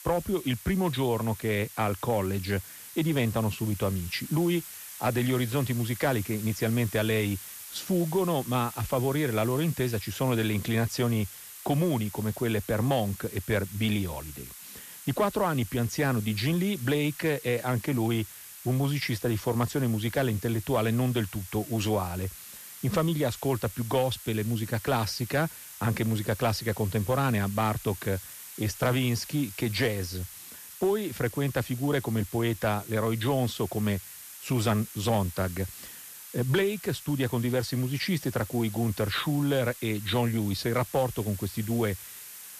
proprio il primo giorno che è al college e diventano subito amici. Lui ha degli orizzonti musicali che inizialmente a lei sfuggono, ma a favorire la loro intesa ci sono delle inclinazioni comuni come quelle per Monk e per Billie Holiday. Di quattro anni più anziano di Gene Lee, Blake è anche lui un musicista di formazione musicale intellettuale non del tutto usuale. In famiglia ascolta più gospel e musica classica, anche musica classica contemporanea, Bartok e Stravinsky, che jazz. Poi frequenta figure come il poeta Leroy Jones o come Susan Zontag. Blake studia con diversi musicisti, tra cui Gunther Schuller e John Lewis. Il rapporto con questi due